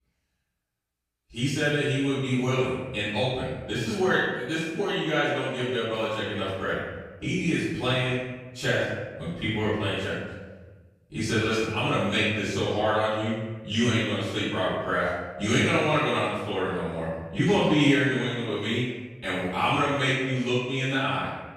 He said that he would be willing and open. This is where. This is where you guys don't give Bill Belichick enough credit. He is playing chess when people are playing checkers. He said, "Listen, I'm going to make this so hard on you. You ain't going to sleep, Robert Kraft. You ain't going to want to go down to Florida no more. You are going to be here in New England with me." and i'm going to make you look me in the eye